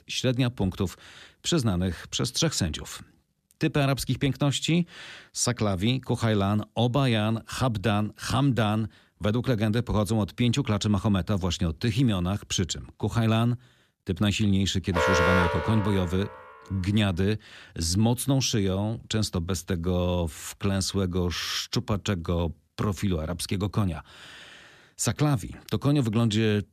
średnia punktów przyznanych przez trzech sędziów. Typy arabskich piękności? Saklawi, Kuchajlan, obayan, habdan, hamdan. Według legendy pochodzą od pięciu klaczy Mahometa. Właśnie o tych imionach. Przy czym kuhailan, typ najsilniejszy, kiedyś używany jako koń bojowy, Gniady, z mocną szyją, często bez tego wklęsłego, szczupaczego profilu arabskiego konia. Saklawi. To konio w wyglądzie